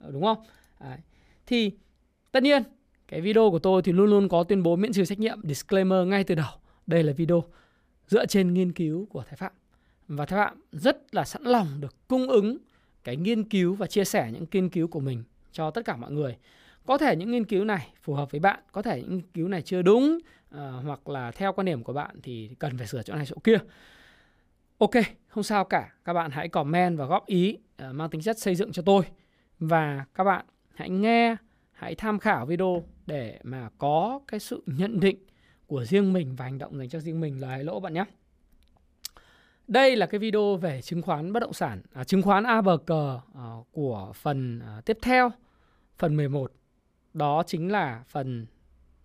đúng không? Đấy. Thì tất nhiên cái video của tôi thì luôn luôn có tuyên bố miễn trừ trách nhiệm, disclaimer ngay từ đầu. Đây là video dựa trên nghiên cứu của Thái Phạm và các bạn rất là sẵn lòng được cung ứng cái nghiên cứu và chia sẻ những nghiên cứu của mình cho tất cả mọi người có thể những nghiên cứu này phù hợp với bạn có thể những nghiên cứu này chưa đúng uh, hoặc là theo quan điểm của bạn thì cần phải sửa chỗ này chỗ kia ok không sao cả các bạn hãy comment và góp ý uh, mang tính chất xây dựng cho tôi và các bạn hãy nghe hãy tham khảo video để mà có cái sự nhận định của riêng mình và hành động dành cho riêng mình là hãy lỗ bạn nhé đây là cái video về chứng khoán bất động sản à, Chứng khoán A bờ cờ à, Của phần à, tiếp theo Phần 11 Đó chính là phần